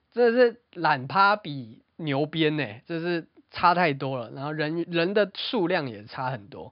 真的是懒趴比牛鞭呢、欸，就是差太多了。然后人人的数量也差很多